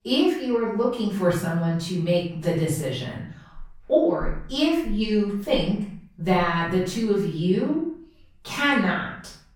if you are looking for someone to make the decision or if you think that the two of you cannot